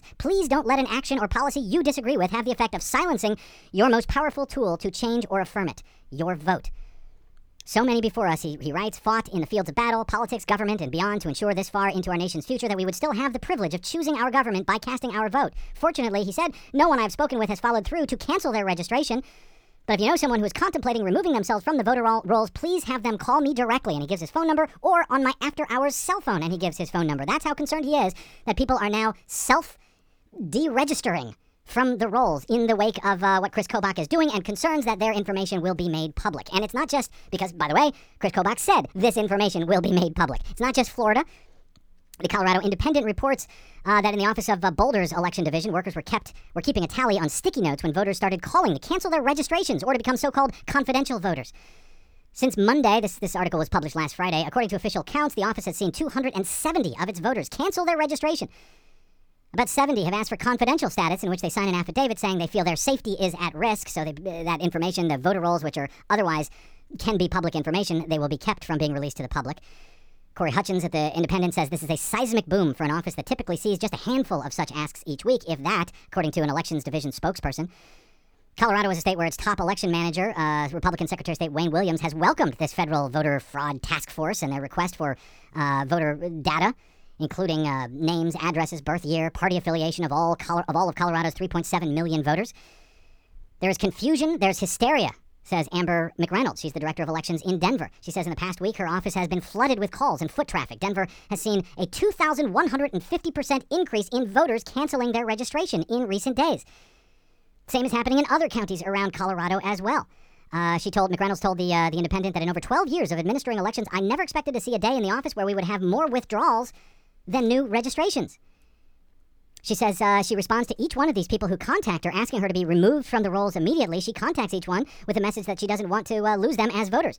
Please don't let an action or policy you disagree with have the effect of silencing." Your most powerful tool to change or affirm it, your vote. So many before us, he, he writes, fought in the fields of battle, politics, government, and beyond to ensure this far into our nation's future that we would still have the privilege of choosing our government by casting our vote. Fortunately, he said, no one I have spoken with has followed through to cancel their registration. But if you know someone who is contemplating removing themselves from the voter ro- rolls, please have them call me directly. And he gives his phone number or on my after hours cell phone. And he gives his phone number. That's how concerned he is that people are now self deregistering from the rolls in the wake of uh, what Chris Kobach is doing and concerns that their information will be made public. And it's not just because, by the way, Chris Kobach said this information will be made public. It's not just Florida. The Colorado Independent reports uh, that in the office of uh, Boulder's election division, workers were kept were keeping a tally on sticky notes when voters started calling to cancel their registrations or to become so-called confidential voters. Since Monday this this article was published last Friday according to official counts the office has seen 270 of its voters cancel their registration about 70 have asked for confidential status in which they sign an affidavit saying they feel their safety is at risk so they, that information the voter rolls which are otherwise can be public information they will be kept from being released to the public Corey Hutchins at The Independent says this is a seismic boom for an office that typically sees just a handful of such asks each week, if that, according to an Elections Division spokesperson. Colorado is a state where its top election manager, uh, Republican Secretary of State Wayne Williams, has welcomed this federal voter fraud task force and their request for uh, voter data including uh, names, addresses, birth year, party affiliation of all color, of all of Colorado's 3.7 million voters. There is confusion, there's hysteria, says Amber McReynolds, she's the director of elections in Denver. She says in the past week her office has been flooded with calls and foot traffic. Denver has seen a 2150% increase in voters canceling their registration in recent days. Same is happening in other counties around Colorado as well. Uh, she told McReynolds. Told the uh, the Independent that in over 12 years of administering elections, I never expected to see a day in the office where we would have more withdrawals than new registrations. She says uh, she responds to each one of these people who contact her, asking her to be removed from the rolls immediately. She contacts each one with a message that she doesn't want to uh, lose them as voters.